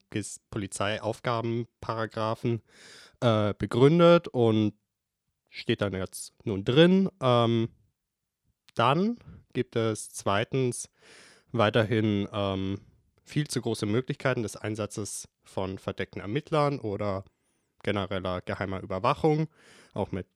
Polizeiaufgabenparagraphen äh, begründet und steht dann jetzt nun drin. Dann gibt es zweitens weiterhin viel zu große Möglichkeiten des Einsatzes von verdeckten Ermittlern oder genereller geheimer Überwachung, auch mit